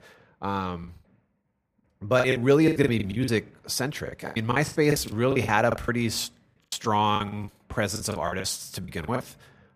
um, but it really is going to be music centric i mean myspace really had a pretty s- strong presence of artists to begin with